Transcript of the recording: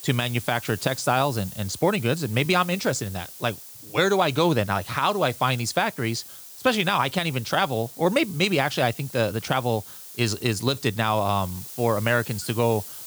to manufacture textiles and, and sporting goods, and maybe I'm interested in that. Like, where do I go then? Like, how do I find these factories? Especially now, I can't even travel. Or maybe maybe actually, I think the, the travel is is lifted now um, for Americans to go